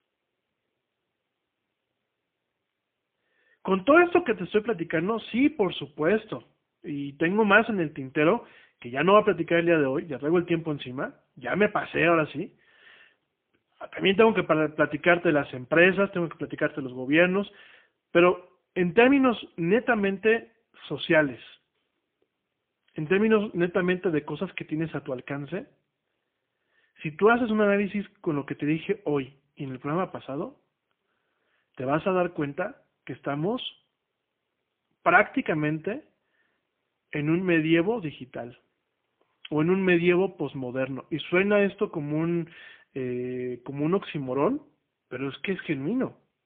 Con todo esto que te estoy platicando, sí, por supuesto y tengo más en el tintero que ya no va a platicar el día de hoy, ya traigo el tiempo encima, ya me pasé ahora sí. También tengo que para platicarte de las empresas, tengo que platicarte de los gobiernos, pero en términos netamente sociales. En términos netamente de cosas que tienes a tu alcance, si tú haces un análisis con lo que te dije hoy y en el programa pasado, te vas a dar cuenta que estamos prácticamente en un medievo digital o en un medievo posmoderno y suena esto como un eh, como un oximorón pero es que es genuino